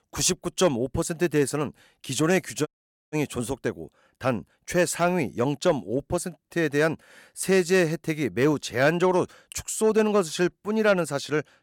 99.5%에 대해서는 기존의 규정이 존속되고 단 최상위 0.5%에 대한 세제 혜택이 매우 제한적으로 축소되는 것일 뿐이라는 사실을